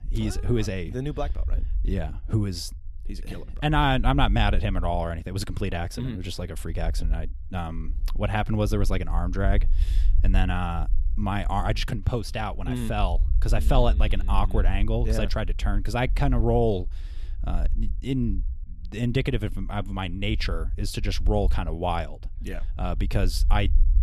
He's what? who is a The new black belt, right? Yeah, who is he's a killer bro. and I, i'm not mad at him at all or anything it was a complete accident mm-hmm. it was just like a freak accident I, um, what happened was there was like an arm drag and then uh, my arm i just couldn't post out when mm-hmm. i fell because i mm-hmm. fell at like an awkward mm-hmm. angle because yeah. i tried to turn because i kind of roll uh, in indicative of, of my nature is to just roll kind of wild yeah, uh, because i